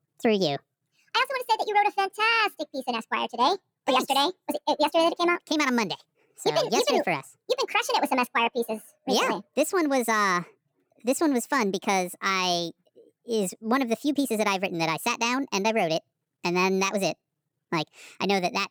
through you. I also want to say that you wrote a fantastic piece in Esquire today or Thanks. yesterday. Was it yesterday that it came out? It came out on Monday. So you've been, yesterday you've been, for us. You've been crushing it with some Esquire pieces recently. Yeah. This one was, uh, this one was fun because I is one of the few pieces that I've written that I sat down and I wrote it, and then that was it. Like, I know that that